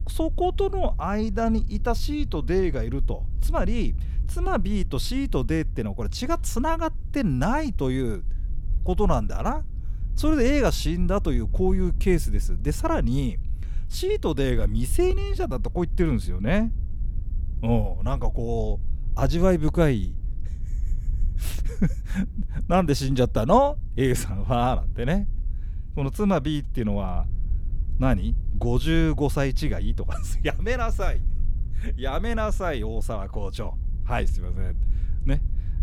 そことの間にいた C と D がいるとつまり妻 B と C と D ってのうのはこれ血がつながってないということなんだなそれで A が死んだというこういうケースですでさらに C と D が未成年者だとこう言ってるんですよねおうなんかこう味わい深い「なんで死んじゃったの ?A さんは」なんてねこの妻 B っていうのは何 ?55 歳違いとかです やめなさい やめなさい大沢校長 はいすいませんね